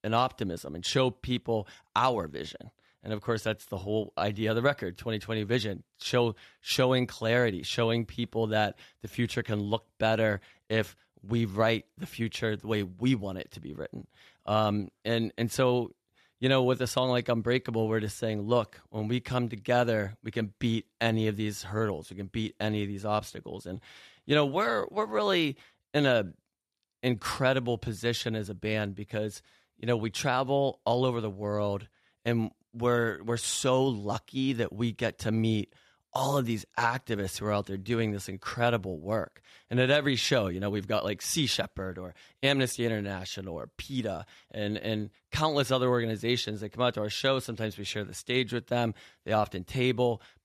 and optimism and show people our vision. And of course, that's the whole idea of the record, 2020 vision, show, showing clarity, showing people that the future can look better if we write the future the way we want it to be written. Um, and and so, you know, with a song like Unbreakable, we're just saying, look, when we come together, we can beat any of these hurdles, we can beat any of these obstacles. And, you know, we're, we're really in an incredible position as a band because, you know, we travel all over the world and, we're, we're so lucky that we get to meet all of these activists who are out there doing this incredible work and at every show you know we've got like sea shepherd or amnesty international or peta and, and countless other organizations that come out to our show sometimes we share the stage with them they often table